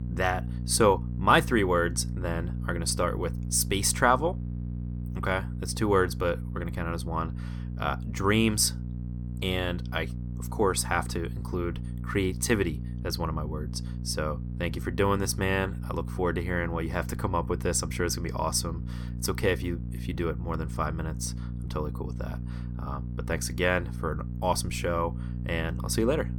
that. So my three words then are going to start with space travel. Okay, that's two words, but we're going to count it as one. Uh, dreams, and I. Of course, have to include creativity as one of my words. So, thank you for doing this, man. I look forward to hearing what you have to come up with. This I'm sure it's going to be awesome. It's okay if you if you do it more than five minutes. I'm totally cool with that. Um, but thanks again for an awesome show, and I'll see you later.